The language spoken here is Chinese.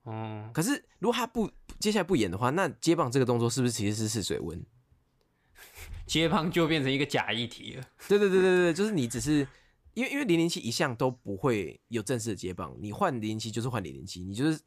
嗯，可是如果他不接下来不演的话，那接棒这个动作是不是其实是试水温？接棒就变成一个假议题了。对对对对对，就是你只是因为因为零零七一向都不会有正式的接棒，你换零零七就是换零零七，你就是